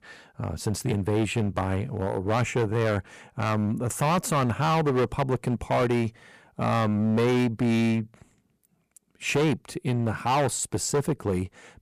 since the invasion by Russia. There, um, the thoughts on how the Republican Party um, may be. Shaped in the House specifically